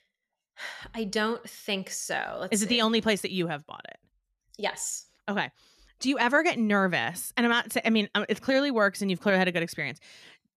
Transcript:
I don't think so. Let's is it see. the only place that you have bought it? Yes. Okay. Do you ever get nervous? And I'm not saying I mean it clearly works and you've clearly had a good experience.